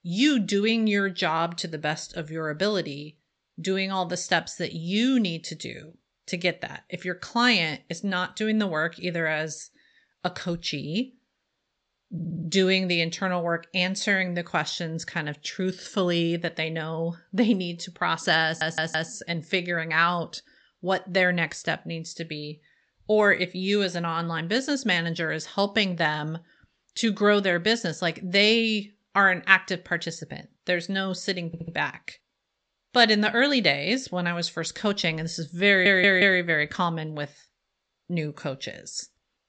you doing your job to the best of your ability doing all the steps that you need to do to get that if your client is not doing the work either as a coachy doing the internal work answering the questions kind of truthfully that they know they need to process and figuring out what their next step needs to be or if you as an online business manager is helping them to grow their business like they are an active participant there's no sitting back but in the early days when i was first coaching and this is very very common with new coaches